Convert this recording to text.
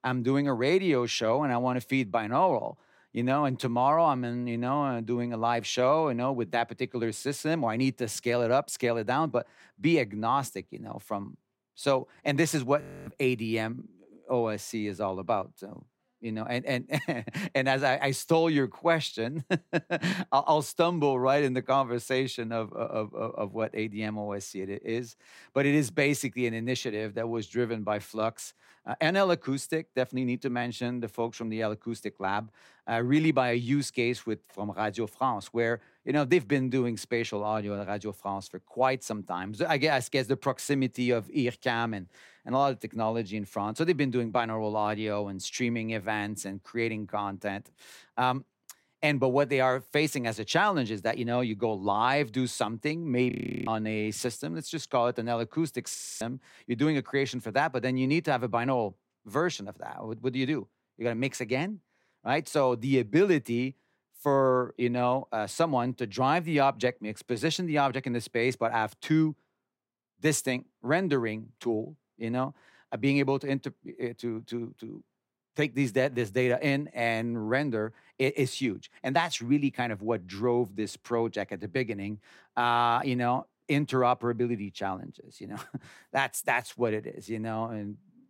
i'm doing a radio show and i want to feed binaural you know and tomorrow i'm in you know doing a live show you know with that particular system or i need to scale it up scale it down but be agnostic you know from so and this is what of adm osc is all about so you know and and and as i stole your question i'll stumble right in the conversation of of of what admosc is but it is basically an initiative that was driven by flux and uh, l acoustic definitely need to mention the folks from the l acoustic lab uh, really by a use case with from radio france where you know, they've been doing spatial audio at Radio France for quite some time. So I, guess, I guess the proximity of IRCAM and, and a lot of technology in France. So they've been doing binaural audio and streaming events and creating content. Um, and But what they are facing as a challenge is that, you know, you go live, do something, maybe on a system, let's just call it an L acoustic system. You're doing a creation for that, but then you need to have a binaural version of that. What, what do you do? You're going to mix again? Right? So the ability. For you know, uh, someone to drive the object, mix, position the object in the space, but have two distinct rendering tool. You know, uh, being able to, inter- to to to take this, de- this data in and render it is huge, and that's really kind of what drove this project at the beginning. Uh, you know, interoperability challenges. You know, that's that's what it is. You know, and.